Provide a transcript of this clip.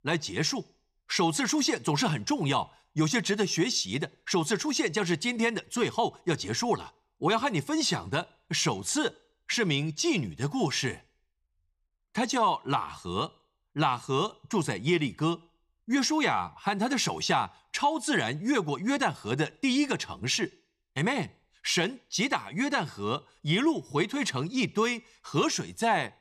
来结束。首次出现总是很重要，有些值得学习的。首次出现将是今天的最后要结束了。我要和你分享的首次是名妓女的故事，她叫拉合。拉合住在耶利哥，约书亚和他的手下超自然越过约旦河的第一个城市。Amen。神击打约旦河，一路回推成一堆河水，在